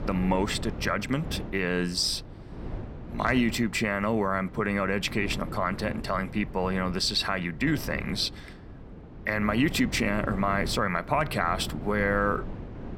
the most judgment is my YouTube channel, where I'm putting out educational content and telling people, you know, this is how you do things. And my YouTube channel, or my, sorry, my podcast, where